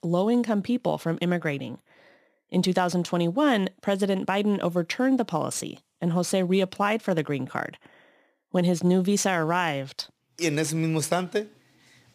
low-income people from immigrating. In 2021, President Biden overturned the policy and Jose reapplied for the green card. When his new visa arrived...